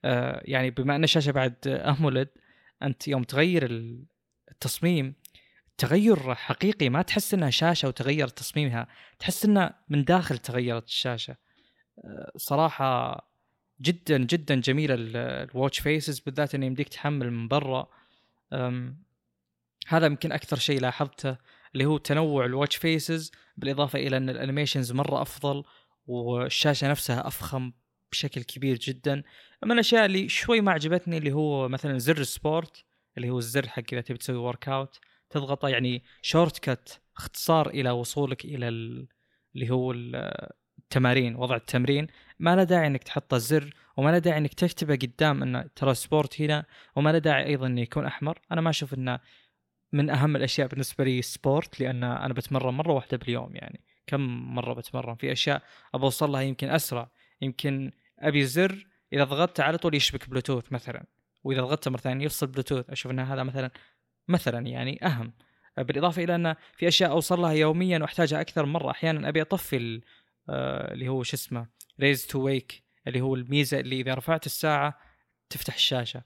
يعني بما ان الشاشه بعد أهملت انت يوم تغير التصميم تغير حقيقي ما تحس انها شاشه وتغير تصميمها تحس انها من داخل تغيرت الشاشه صراحه جدا جدا جميله الواتش فيسز بالذات إن يمديك تحمل من برا هذا يمكن اكثر شيء لاحظته اللي هو تنوع الواتش فيسز بالاضافه الى ان الانيميشنز مره افضل والشاشه نفسها افخم بشكل كبير جدا اما الاشياء اللي شوي ما عجبتني اللي هو مثلا زر سبورت اللي هو الزر حق اذا تبي تسوي ورك اوت تضغطه يعني شورت كت اختصار الى وصولك الى الـ اللي هو الـ تمارين وضع التمرين ما له داعي انك تحط الزر وما له داعي انك تكتبه قدام انه ترى سبورت هنا وما له داعي ايضا انه يكون احمر انا ما اشوف انه من اهم الاشياء بالنسبه لي سبورت لان انا بتمرن مره واحده باليوم يعني كم مره بتمرن في اشياء ابوصل لها يمكن اسرع يمكن ابي زر اذا ضغطت على طول يشبك بلوتوث مثلا واذا ضغطت مره ثانيه يفصل بلوتوث اشوف ان هذا مثلا مثلا يعني اهم بالاضافه الى ان في اشياء اوصل لها يوميا واحتاجها اكثر من مره احيانا ابي اطفي Uh, اللي هو شو اسمه؟ ريز تو ويك اللي هو الميزه اللي اذا رفعت الساعه تفتح الشاشه